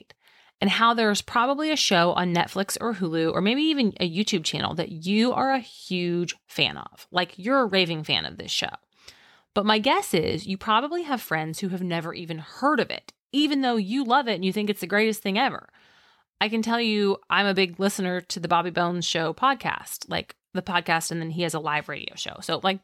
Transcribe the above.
And how there's probably a show on Netflix or Hulu or maybe even a YouTube channel that you are a huge fan of. Like you're a raving fan of this show. But my guess is you probably have friends who have never even heard of it, even though you love it and you think it's the greatest thing ever. I can tell you, I'm a big listener to the Bobby Bones show podcast, like the podcast, and then he has a live radio show. So, like